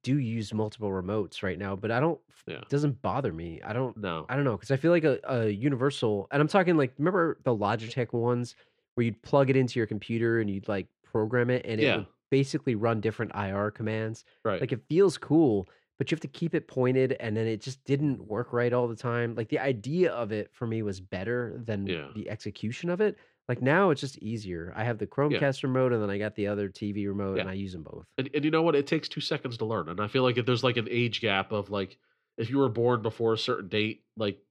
do use multiple remotes right now, but I don't, yeah. it doesn't bother me. I don't know. I don't know. Cause I feel like a, a universal, and I'm talking like, remember the Logitech ones where you'd plug it into your computer and you'd like program it and yeah. it, would, basically run different IR commands. Right. Like it feels cool, but you have to keep it pointed and then it just didn't work right all the time. Like the idea of it for me was better than yeah. the execution of it. Like now it's just easier. I have the Chromecast yeah. remote and then I got the other TV remote yeah. and I use them both. And, and you know what, it takes 2 seconds to learn. And I feel like if there's like an age gap of like if you were born before a certain date, like